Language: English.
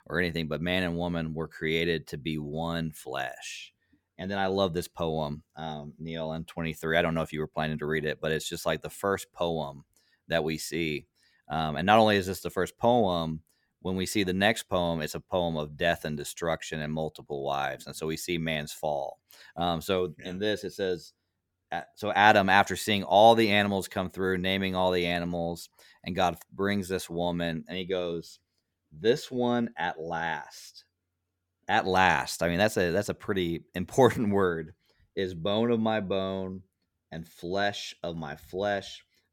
or anything. But man and woman were created to be one flesh. And then I love this poem, um, Neil, and twenty three. I don't know if you were planning to read it, but it's just like the first poem that we see. Um, and not only is this the first poem when we see the next poem it's a poem of death and destruction and multiple wives and so we see man's fall um, so in this it says so Adam after seeing all the animals come through naming all the animals and God brings this woman and he goes this one at last at last i mean that's a that's a pretty important word is bone of my bone and flesh of my flesh